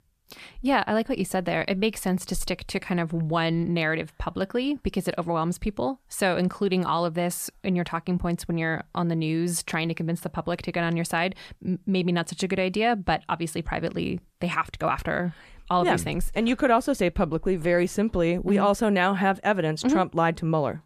Yeah, I like what you said there. It makes sense to stick to kind of one narrative publicly because it overwhelms people. So including all of this in your talking points when you're on the news trying to convince the public to get on your side, maybe not such a good idea. But obviously, privately, they have to go after all of yeah. these things. And you could also say publicly, very simply, we mm-hmm. also now have evidence Trump mm-hmm. lied to Mueller.